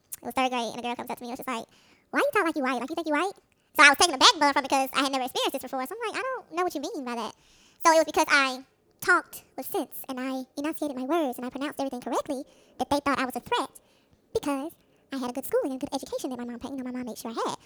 It was third grade, and a girl comes up to me and it was just like, why you talk like you white? Like you think you white? So I was taking a backbone from it because I had never experienced this before. So I'm like, I don't know what you mean by that. So it was because I talked with sense, and I – enunciated my words and I pronounced everything correctly that they thought I was a threat because I had a good schooling and a good education that my mom you know my mom made sure I had